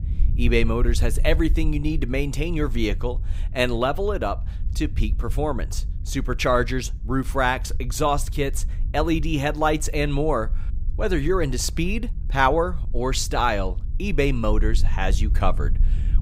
eBay Motors has everything you need to maintain your vehicle and level it up to peak performance. Superchargers, roof racks, exhaust kits, LED headlights, and more. Whether you're into speed, power, or style, eBay Motors has you covered.